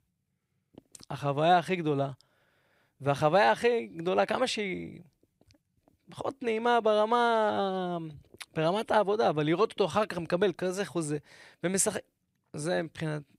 החוויה הכי גדולה. והחוויה הכי גדולה, כמה שהיא... פחות נעימה ברמה, ברמת העבודה, אבל לראות אותו אחר כך מקבל כזה חוזה ומשחק. זה